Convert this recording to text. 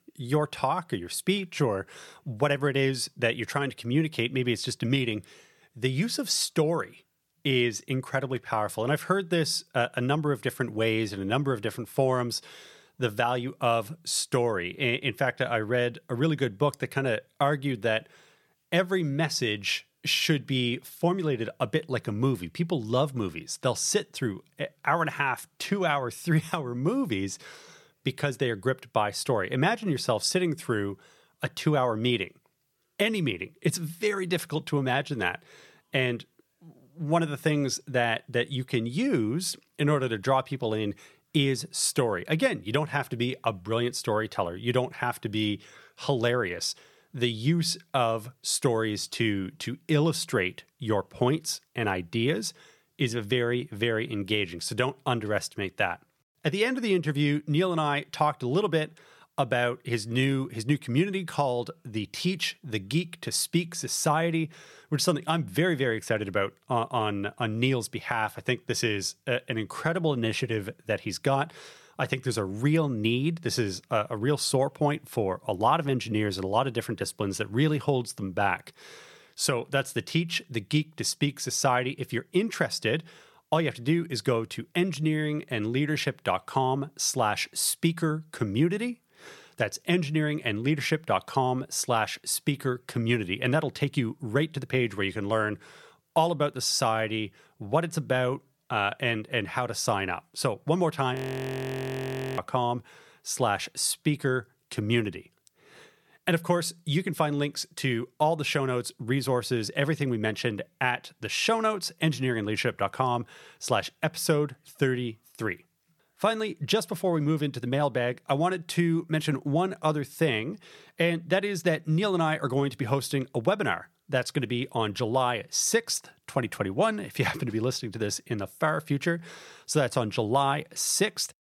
your talk or your speech or whatever it is that you're trying to communicate, maybe it's just a meeting, the use of story is incredibly powerful and i've heard this uh, a number of different ways in a number of different forums the value of story. in, in fact i read a really good book that kind of argued that every message should be formulated a bit like a movie. people love movies. they'll sit through hour and a half, 2 hour, 3 hour movies because they are gripped by story. imagine yourself sitting through a 2 hour meeting. any meeting. it's very difficult to imagine that. and one of the things that that you can use in order to draw people in is story. Again, you don't have to be a brilliant storyteller. You don't have to be hilarious. The use of stories to to illustrate your points and ideas is a very very engaging. So don't underestimate that. At the end of the interview, Neil and I talked a little bit about his new, his new community called the Teach the Geek to Speak Society, which is something I'm very, very excited about on, on Neil's behalf. I think this is a, an incredible initiative that he's got. I think there's a real need. This is a, a real sore point for a lot of engineers and a lot of different disciplines that really holds them back. So that's the Teach the Geek to Speak Society. If you're interested, all you have to do is go to engineeringandleadership.com slash speaker community that's engineering and slash speaker community and that'll take you right to the page where you can learn all about the society what it's about uh, and, and how to sign up so one more time slash speaker community and of course you can find links to all the show notes resources everything we mentioned at the show notes engineering slash episode 33 Finally, just before we move into the mailbag, I wanted to mention one other thing. And that is that Neil and I are going to be hosting a webinar that's going to be on July 6th, 2021, if you happen to be listening to this in the far future. So that's on July 6th.